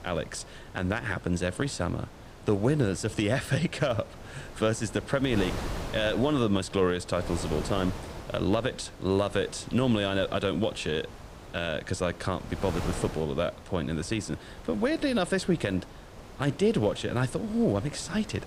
Alex, and that happens every summer. The winners of the FA Cup versus the Premier League—one uh, of the most glorious titles of all time. Uh, love it, love it. Normally, I, I don't watch it because uh, I can't be bothered with football at that point in the season. But weirdly enough, this weekend I did watch it, and I thought, "Oh, I'm excited!